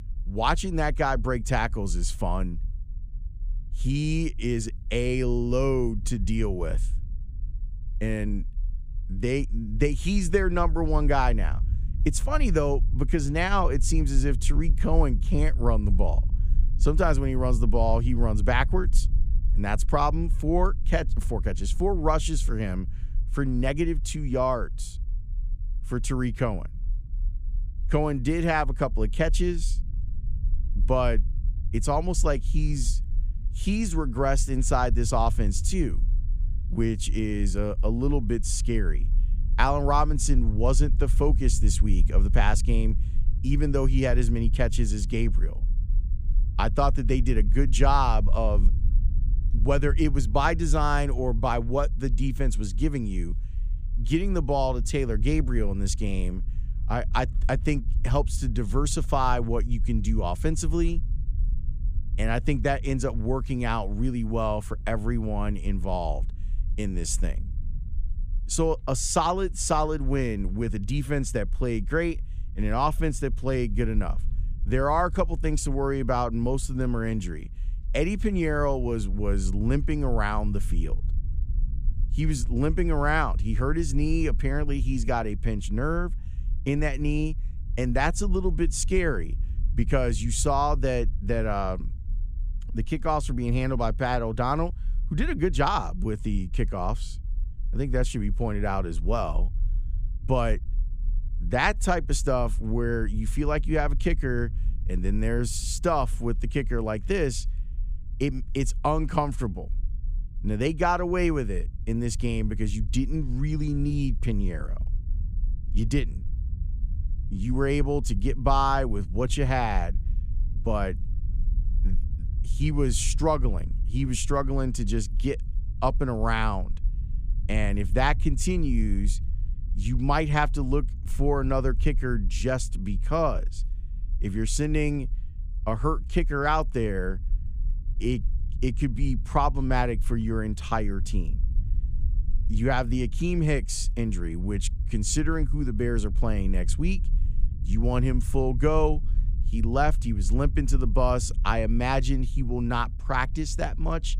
Watching that guy break tackles is fun. He is a load to deal with. And they they he's their number one guy now it's funny though because now it seems as if Tariq Cohen can't run the ball sometimes when he runs the ball he runs backwards and that's problem for catch four catches four rushes for him for negative two yards for Tariq Cohen Cohen did have a couple of catches but it's almost like he's he's regressed inside this offense too which is a, a little bit scary. Allen Robinson wasn't the focus this week of the pass game, even though he had as many catches as Gabriel. I thought that they did a good job of whether it was by design or by what the defense was giving you, getting the ball to Taylor Gabriel in this game, I, I, I think helps to diversify what you can do offensively. And I think that ends up working out really well for everyone involved. In this thing. So a solid, solid win with a defense that played great and an offense that played good enough. There are a couple things to worry about, and most of them are injury. Eddie Pinheiro was, was limping around the field. He was limping around. He hurt his knee. Apparently, he's got a pinched nerve in that knee. And that's a little bit scary because you saw that that um the kickoffs were being handled by Pat O'Donnell who did a good job with the kickoffs i think that should be pointed out as well but that type of stuff where you feel like you have a kicker and then there's stuff with the kicker like this it, it's uncomfortable now they got away with it in this game because you didn't really need pinero you didn't you were able to get by with what you had but he was struggling. He was struggling to just get up and around. And if that continues, you might have to look for another kicker just because. If you're sending a hurt kicker out there, it, it could be problematic for your entire team. You have the Akeem Hicks injury, which, considering who the Bears are playing next week, you want him full go. He left. He was limping to the bus. I imagine he will not practice that much